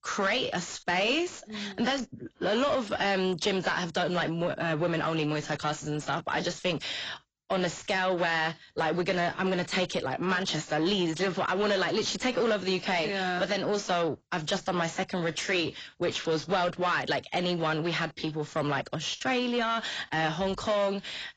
create a space, mm-hmm. and there's a lot of um, gyms that have done like more, uh, women only multi classes and stuff. But I just think on a scale where like we're gonna, I'm gonna take it like Manchester, Leeds, Liverpool. I want to like literally take it all over the UK. Yeah. But then also, I've just done my second retreat, which was worldwide. Like anyone, we had people from like Australia, uh, Hong Kong,